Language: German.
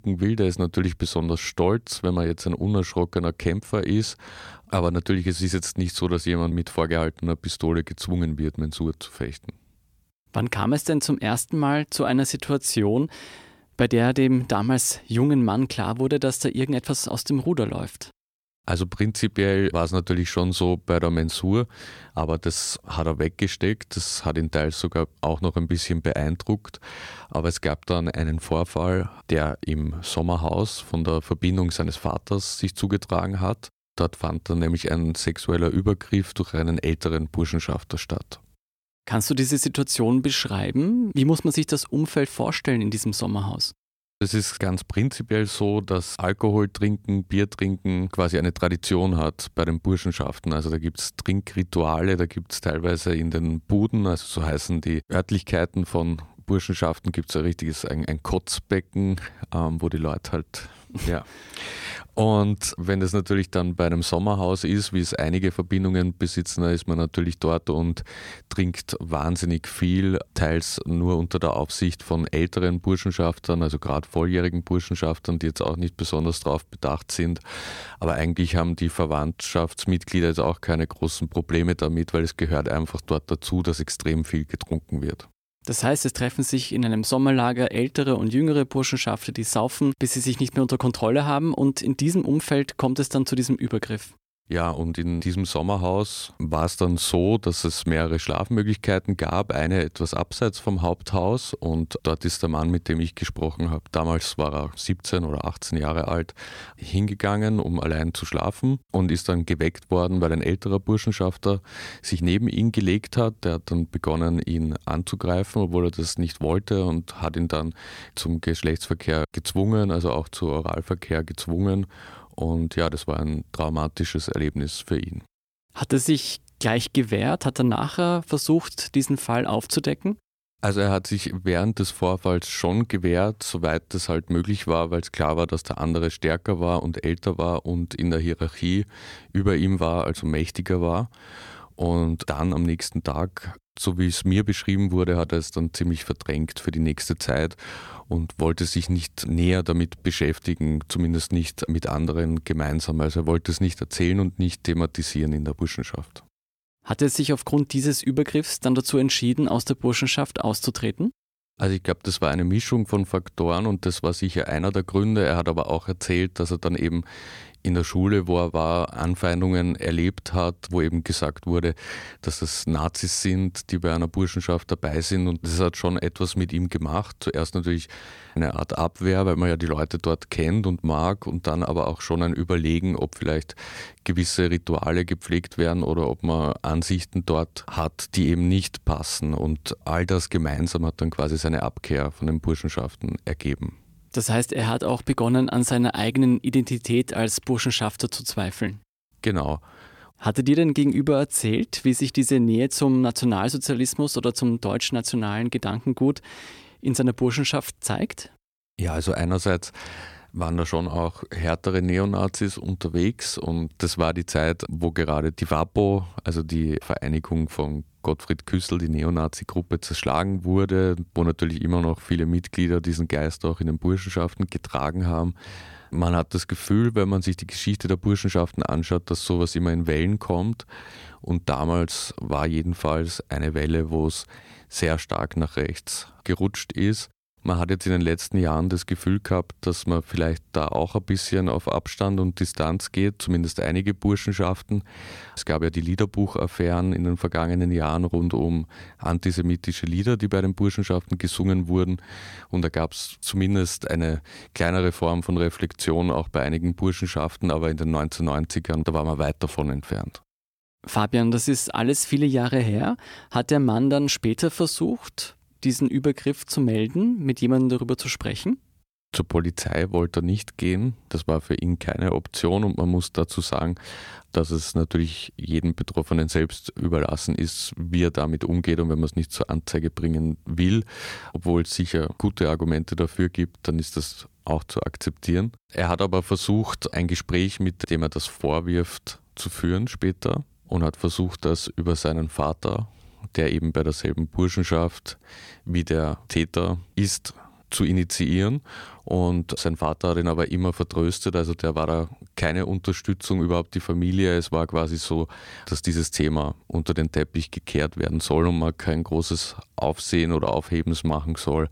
will, der ist natürlich besonders stolz, wenn man jetzt ein unerschrockener Kämpfer ist. Aber natürlich es ist es jetzt nicht so, dass jemand mit vorgehaltener Pistole gezwungen wird, Mensur zu fechten. Wann kam es denn zum ersten Mal zu einer Situation, bei der dem damals jungen Mann klar wurde, dass da irgendetwas aus dem Ruder läuft? Also prinzipiell war es natürlich schon so bei der Mensur, aber das hat er weggesteckt, das hat ihn teils sogar auch noch ein bisschen beeindruckt. Aber es gab dann einen Vorfall, der im Sommerhaus von der Verbindung seines Vaters sich zugetragen hat. Dort fand dann nämlich ein sexueller Übergriff durch einen älteren Burschenschafter statt. Kannst du diese Situation beschreiben? Wie muss man sich das Umfeld vorstellen in diesem Sommerhaus? Es ist ganz prinzipiell so, dass Alkohol trinken, Bier trinken quasi eine Tradition hat bei den Burschenschaften. Also da gibt es Trinkrituale, da gibt es teilweise in den Buden, also so heißen die Örtlichkeiten von Burschenschaften, gibt es ein richtiges ein, ein Kotzbecken, ähm, wo die Leute halt. Ja. Und wenn es natürlich dann bei einem Sommerhaus ist, wie es einige Verbindungen besitzen, da ist man natürlich dort und trinkt wahnsinnig viel, teils nur unter der Aufsicht von älteren Burschenschaftern, also gerade volljährigen Burschenschaftern, die jetzt auch nicht besonders darauf bedacht sind. Aber eigentlich haben die Verwandtschaftsmitglieder jetzt also auch keine großen Probleme damit, weil es gehört einfach dort dazu, dass extrem viel getrunken wird. Das heißt, es treffen sich in einem Sommerlager ältere und jüngere Burschenschaftler, die saufen, bis sie sich nicht mehr unter Kontrolle haben und in diesem Umfeld kommt es dann zu diesem Übergriff. Ja, und in diesem Sommerhaus war es dann so, dass es mehrere Schlafmöglichkeiten gab. Eine etwas abseits vom Haupthaus. Und dort ist der Mann, mit dem ich gesprochen habe, damals war er 17 oder 18 Jahre alt, hingegangen, um allein zu schlafen und ist dann geweckt worden, weil ein älterer Burschenschafter sich neben ihn gelegt hat. Der hat dann begonnen, ihn anzugreifen, obwohl er das nicht wollte und hat ihn dann zum Geschlechtsverkehr gezwungen, also auch zu Oralverkehr gezwungen. Und ja, das war ein dramatisches Erlebnis für ihn. Hat er sich gleich gewehrt? Hat er nachher versucht, diesen Fall aufzudecken? Also er hat sich während des Vorfalls schon gewehrt, soweit es halt möglich war, weil es klar war, dass der andere stärker war und älter war und in der Hierarchie über ihm war, also mächtiger war. Und dann am nächsten Tag. So, wie es mir beschrieben wurde, hat er es dann ziemlich verdrängt für die nächste Zeit und wollte sich nicht näher damit beschäftigen, zumindest nicht mit anderen gemeinsam. Also, er wollte es nicht erzählen und nicht thematisieren in der Burschenschaft. Hat er sich aufgrund dieses Übergriffs dann dazu entschieden, aus der Burschenschaft auszutreten? Also, ich glaube, das war eine Mischung von Faktoren und das war sicher einer der Gründe. Er hat aber auch erzählt, dass er dann eben. In der Schule, wo er war, Anfeindungen erlebt hat, wo eben gesagt wurde, dass das Nazis sind, die bei einer Burschenschaft dabei sind. Und das hat schon etwas mit ihm gemacht. Zuerst natürlich eine Art Abwehr, weil man ja die Leute dort kennt und mag. Und dann aber auch schon ein Überlegen, ob vielleicht gewisse Rituale gepflegt werden oder ob man Ansichten dort hat, die eben nicht passen. Und all das gemeinsam hat dann quasi seine Abkehr von den Burschenschaften ergeben. Das heißt, er hat auch begonnen, an seiner eigenen Identität als Burschenschafter zu zweifeln. Genau. Hat er dir denn gegenüber erzählt, wie sich diese Nähe zum Nationalsozialismus oder zum deutsch-nationalen Gedankengut in seiner Burschenschaft zeigt? Ja, also einerseits waren da schon auch härtere Neonazis unterwegs und das war die Zeit, wo gerade die WAPO, also die Vereinigung von... Gottfried Küssel, die Neonazi-Gruppe, zerschlagen wurde, wo natürlich immer noch viele Mitglieder diesen Geist auch in den Burschenschaften getragen haben. Man hat das Gefühl, wenn man sich die Geschichte der Burschenschaften anschaut, dass sowas immer in Wellen kommt. Und damals war jedenfalls eine Welle, wo es sehr stark nach rechts gerutscht ist. Man hat jetzt in den letzten Jahren das Gefühl gehabt, dass man vielleicht da auch ein bisschen auf Abstand und Distanz geht, zumindest einige Burschenschaften. Es gab ja die Liederbuchaffären in den vergangenen Jahren rund um antisemitische Lieder, die bei den Burschenschaften gesungen wurden. Und da gab es zumindest eine kleinere Form von Reflexion auch bei einigen Burschenschaften, aber in den 1990ern, da war man weit davon entfernt. Fabian, das ist alles viele Jahre her. Hat der Mann dann später versucht? diesen Übergriff zu melden, mit jemandem darüber zu sprechen? Zur Polizei wollte er nicht gehen. Das war für ihn keine Option und man muss dazu sagen, dass es natürlich jedem Betroffenen selbst überlassen ist, wie er damit umgeht und wenn man es nicht zur Anzeige bringen will, obwohl es sicher gute Argumente dafür gibt, dann ist das auch zu akzeptieren. Er hat aber versucht, ein Gespräch mit dem er das vorwirft, zu führen später und hat versucht, das über seinen Vater... Der eben bei derselben Burschenschaft wie der Täter ist, zu initiieren. Und sein Vater hat ihn aber immer vertröstet. Also der war da keine Unterstützung, überhaupt die Familie. Es war quasi so, dass dieses Thema unter den Teppich gekehrt werden soll und man kein großes Aufsehen oder Aufhebens machen soll